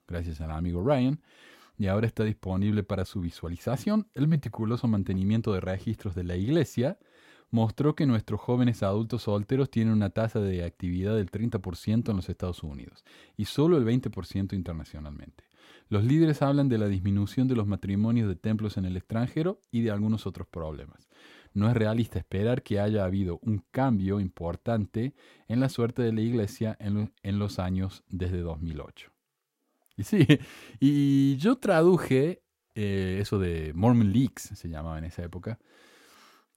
gracias al amigo Ryan, y ahora está disponible para su visualización, el meticuloso mantenimiento de registros de la iglesia mostró que nuestros jóvenes adultos solteros tienen una tasa de actividad del 30% en los Estados Unidos y solo el 20% internacionalmente. Los líderes hablan de la disminución de los matrimonios de templos en el extranjero y de algunos otros problemas. No es realista esperar que haya habido un cambio importante en la suerte de la iglesia en los años desde 2008. Y sí, y yo traduje eh, eso de Mormon Leaks, se llamaba en esa época.